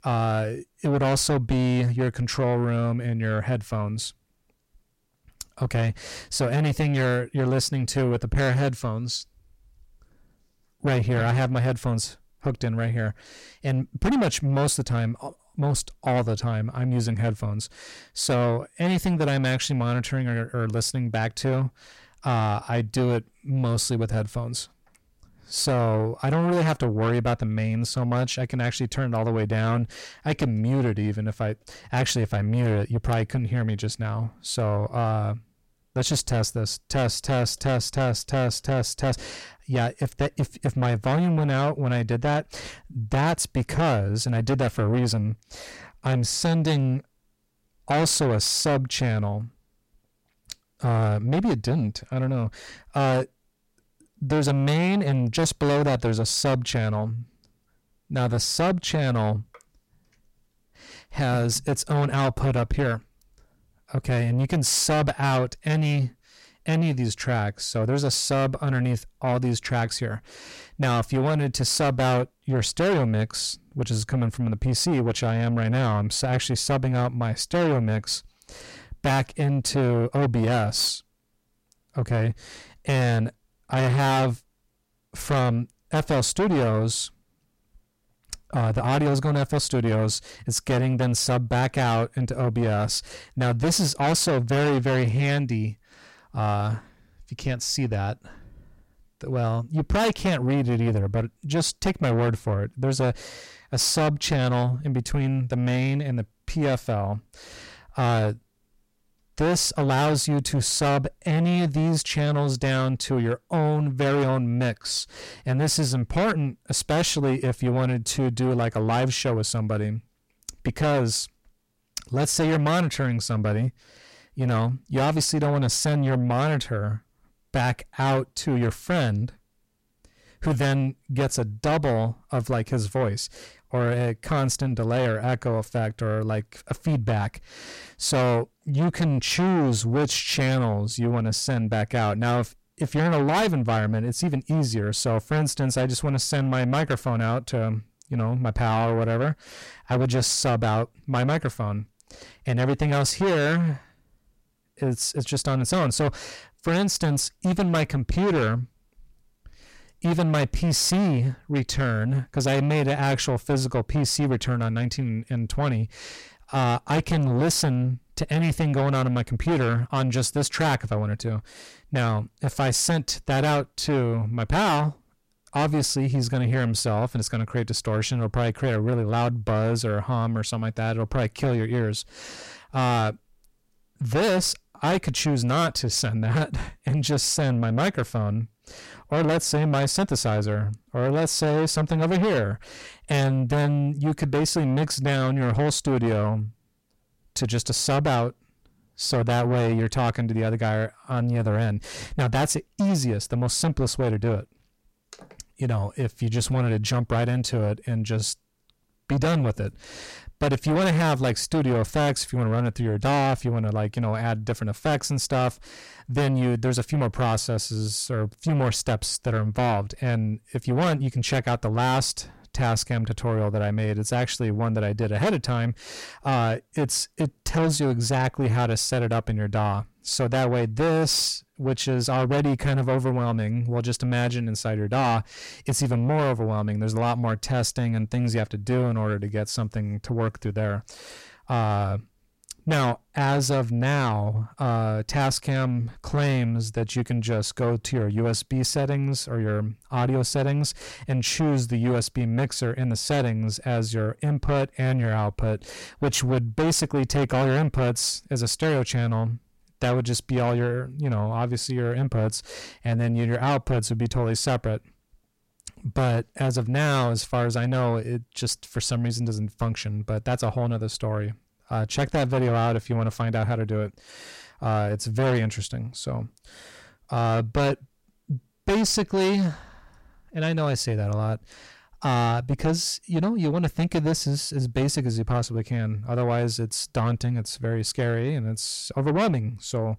uh, it would also be your control room and your headphones okay so anything you're you're listening to with a pair of headphones right here i have my headphones hooked in right here and pretty much most of the time most all the time i'm using headphones so anything that i'm actually monitoring or, or listening back to uh, I do it mostly with headphones, so I don't really have to worry about the main so much. I can actually turn it all the way down. I can mute it even if I actually, if I mute it, you probably couldn't hear me just now. So, uh, let's just test this test, test, test, test, test, test, test. Yeah. If that, if, if my volume went out when I did that, that's because, and I did that for a reason, I'm sending also a sub channel uh maybe it didn't i don't know uh there's a main and just below that there's a sub channel now the sub channel has its own output up here okay and you can sub out any any of these tracks so there's a sub underneath all these tracks here now if you wanted to sub out your stereo mix which is coming from the pc which i am right now i'm actually subbing out my stereo mix back into OBS. Okay. And I have from FL Studios uh, the audio is going to FL Studios. It's getting then sub back out into OBS. Now this is also very very handy. Uh, if you can't see that well, you probably can't read it either, but just take my word for it. There's a a sub channel in between the main and the PFL. Uh this allows you to sub any of these channels down to your own very own mix. And this is important, especially if you wanted to do like a live show with somebody. Because let's say you're monitoring somebody, you know, you obviously don't want to send your monitor back out to your friend, who then gets a double of like his voice or a constant delay or echo effect or like a feedback. So, you can choose which channels you want to send back out now if if you're in a live environment it's even easier so for instance i just want to send my microphone out to you know my pal or whatever i would just sub out my microphone and everything else here is it's just on its own so for instance even my computer even my pc return because i made an actual physical pc return on 19 and 20 uh, i can listen to anything going on in my computer on just this track, if I wanted to. Now, if I sent that out to my pal, obviously he's going to hear himself, and it's going to create distortion. It'll probably create a really loud buzz or a hum or something like that. It'll probably kill your ears. Uh, this I could choose not to send that and just send my microphone, or let's say my synthesizer, or let's say something over here, and then you could basically mix down your whole studio. To just a sub out so that way you're talking to the other guy on the other end. Now that's the easiest, the most simplest way to do it. You know, if you just wanted to jump right into it and just be done with it. But if you want to have like studio effects, if you want to run it through your DAW, if you want to like, you know, add different effects and stuff, then you there's a few more processes or a few more steps that are involved. And if you want, you can check out the last Task tutorial that I made. It's actually one that I did ahead of time. Uh, it's it tells you exactly how to set it up in your DAW. So that way this, which is already kind of overwhelming, well just imagine inside your DAW, it's even more overwhelming. There's a lot more testing and things you have to do in order to get something to work through there. Uh now as of now uh, taskcam claims that you can just go to your usb settings or your audio settings and choose the usb mixer in the settings as your input and your output which would basically take all your inputs as a stereo channel that would just be all your you know obviously your inputs and then your outputs would be totally separate but as of now as far as i know it just for some reason doesn't function but that's a whole nother story uh, check that video out if you want to find out how to do it. Uh, it's very interesting. So, uh, but basically, and I know I say that a lot, uh, because you know you want to think of this as as basic as you possibly can. Otherwise, it's daunting. It's very scary and it's overwhelming. So,